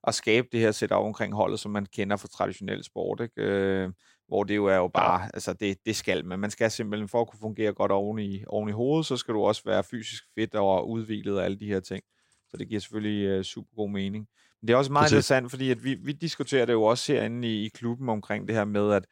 at skabe det her sæt omkring holdet, som man kender fra traditionel sport, ikke? Øh, hvor det jo er jo bare, ja. altså det, det, skal man. Man skal simpelthen, for at kunne fungere godt oven i, oven i hovedet, så skal du også være fysisk fedt og udviklet og alle de her ting. Så det giver selvfølgelig uh, super god mening. Men det er også meget okay. interessant, fordi at vi, vi diskuterer det jo også herinde i, i klubben omkring det her med at,